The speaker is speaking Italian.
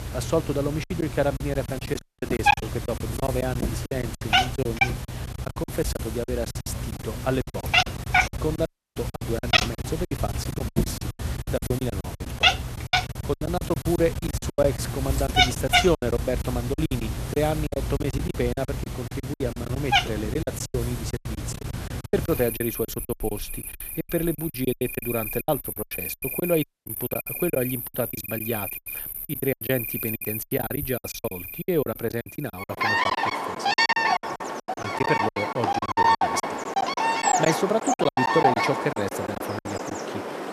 assolto dall'omicidio il carabiniere Francesco Tedesco, che dopo nove anni di silenzi e menzogne ha confessato di aver assistito alle botte e condannato a due anni e mezzo per i falsi commessi dal 2009 in poi. Condannato pure il suo ex comandante di stazione, Roberto Mandolini, tre anni e otto mesi di pena perché contribuì a manomettere le relazioni di servizio per proteggere i suoi sottoposti e per le bugie dette durante l'altro processo, quello, ai imputa, quello agli imputati sbagliati, i tre agenti penitenziari già assolti e ora presenti in aula come parti offese. Anche per loro oggi è un giorno di riscatto. Ma è soprattutto la vittoria di ciò che resta della famiglia Cucchi,